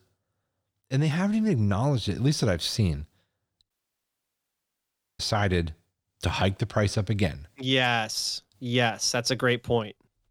And they haven't even acknowledged it, at least that I've seen. decided to hike the price up again. Yes. Yes. That's a great point.